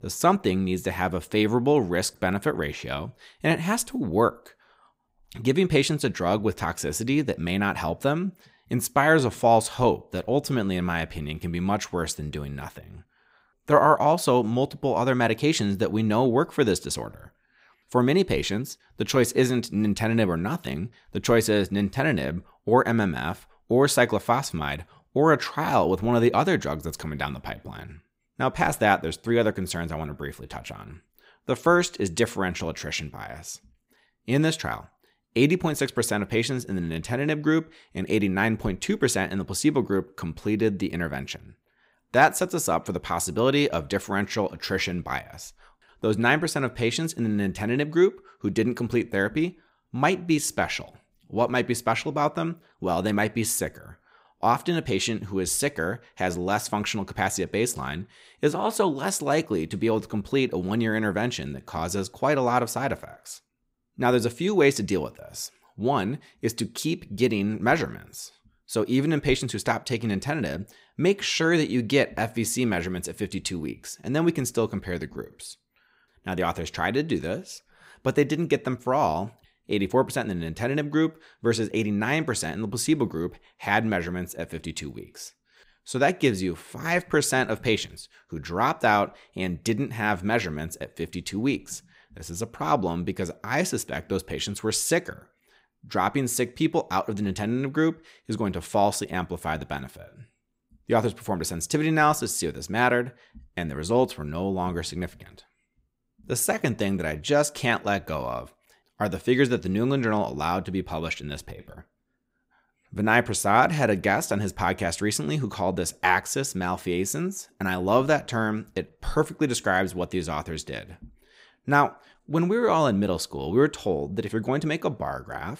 something needs to have a favorable risk benefit ratio, and it has to work. Giving patients a drug with toxicity that may not help them inspires a false hope that ultimately, in my opinion, can be much worse than doing nothing. There are also multiple other medications that we know work for this disorder. For many patients, the choice isn't nintenanib or nothing. The choice is nintenanib or MMF or cyclophosphamide or a trial with one of the other drugs that's coming down the pipeline. Now, past that, there's three other concerns I want to briefly touch on. The first is differential attrition bias. In this trial, 80.6% of patients in the nintenanib group and 89.2% in the placebo group completed the intervention. That sets us up for the possibility of differential attrition bias. Those 9% of patients in an intended group who didn't complete therapy might be special. What might be special about them? Well, they might be sicker. Often a patient who is sicker has less functional capacity at baseline, is also less likely to be able to complete a one-year intervention that causes quite a lot of side effects. Now there's a few ways to deal with this. One is to keep getting measurements. So, even in patients who stopped taking intentative, make sure that you get FVC measurements at 52 weeks, and then we can still compare the groups. Now, the authors tried to do this, but they didn't get them for all. 84% in the intentative group versus 89% in the placebo group had measurements at 52 weeks. So, that gives you 5% of patients who dropped out and didn't have measurements at 52 weeks. This is a problem because I suspect those patients were sicker. Dropping sick people out of the tentative group is going to falsely amplify the benefit. The authors performed a sensitivity analysis to see if this mattered, and the results were no longer significant. The second thing that I just can't let go of are the figures that the New England Journal allowed to be published in this paper. Vinay Prasad had a guest on his podcast recently who called this axis malfeasance, and I love that term. It perfectly describes what these authors did. Now, when we were all in middle school, we were told that if you're going to make a bar